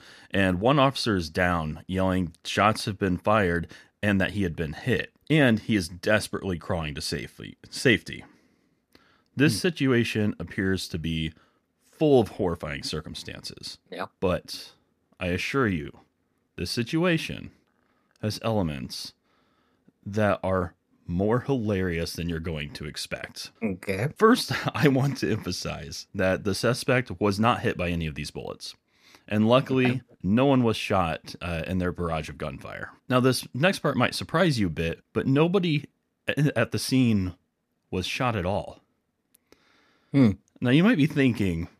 and one officer is down, yelling, "Shots have been fired," and that he had been hit, and he is desperately crawling to safety. Safety. This mm-hmm. situation appears to be. Full of horrifying circumstances. Yeah. But I assure you, this situation has elements that are more hilarious than you're going to expect. Okay. First, I want to emphasize that the suspect was not hit by any of these bullets. And luckily, okay. no one was shot uh, in their barrage of gunfire. Now, this next part might surprise you a bit, but nobody at the scene was shot at all. Hmm. Now, you might be thinking...